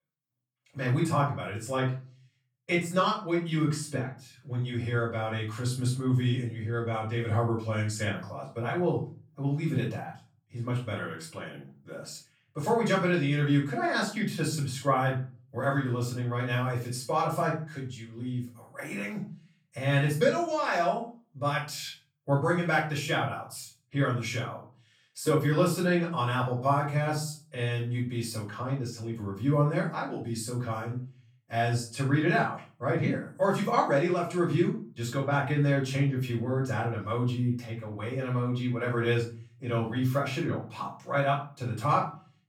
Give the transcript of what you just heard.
man, we talk about it. It's like it's not what you expect when you hear about a Christmas movie and you hear about David Harbour playing Santa Claus, but I will I will leave it at that. He's much better at explaining this. Before we jump into the interview, could I ask you to subscribe wherever you're listening right now? If it's Spotify, could you leave a rating? And it's been a while, but we're bringing back the shout-outs here on the show. So, if you're listening on Apple Podcasts and you'd be so kind as to leave a review on there, I will be so kind as to read it out right here. Or if you've already left a review, just go back in there, change a few words, add an emoji, take away an emoji, whatever it is, it'll refresh it. It'll pop right up to the top